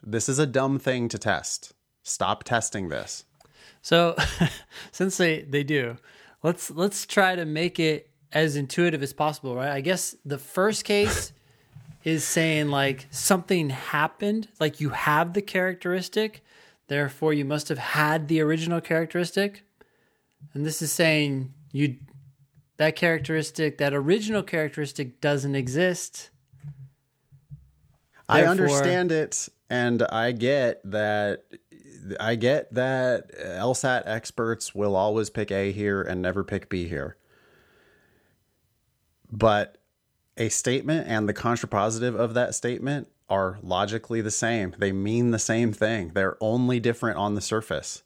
This is a dumb thing to test. Stop testing this. So since they, they do, let's let's try to make it as intuitive as possible, right? I guess the first case is saying like something happened, like you have the characteristic, therefore you must have had the original characteristic. And this is saying you that characteristic, that original characteristic doesn't exist. They I understand for- it, and I get that. I get that LSAT experts will always pick A here and never pick B here. But a statement and the contrapositive of that statement are logically the same; they mean the same thing. They're only different on the surface.